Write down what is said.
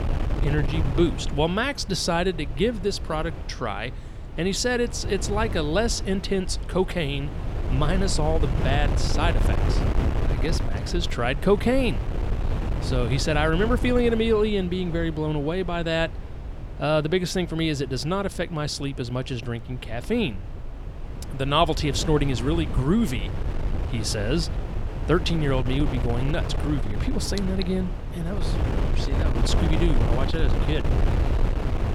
energy boost while well, max decided to give this product a try and he said it's it's like a less intense cocaine minus all the bad side effects i guess max has tried cocaine so he said, "I remember feeling it immediately and being very blown away by that." Uh, the biggest thing for me is it does not affect my sleep as much as drinking caffeine. The novelty of snorting is really groovy, he says. Thirteen-year-old me would be going nuts. Groovy. Are people saying that again? Man, that was. I remember seeing that on Scooby-Doo when I watched that as a kid.